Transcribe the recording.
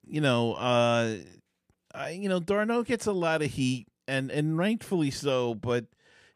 you know uh i you know darno gets a lot of heat and and rightfully so but